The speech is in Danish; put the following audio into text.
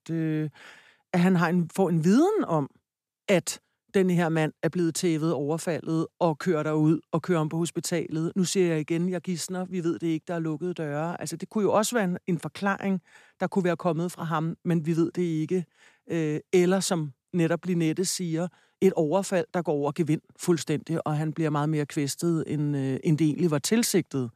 øh, at han har en, får en viden om, at. Den her mand er blevet tævet overfaldet og kører derud og kører om på hospitalet. Nu ser jeg igen, jeg gissner, vi ved det ikke, der er lukkede døre. Altså det kunne jo også være en forklaring, der kunne være kommet fra ham, men vi ved det ikke. Eller som netop Linette siger, et overfald, der går over Gevind fuldstændig, og han bliver meget mere kvæstet end det egentlig var tilsigtet,